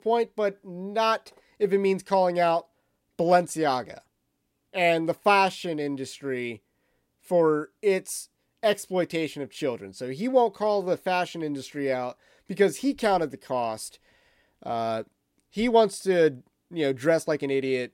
but not if it means calling out balenciaga and the fashion industry for its exploitation of children so he won't call the fashion industry out because he counted the cost uh, he wants to you know dress like an idiot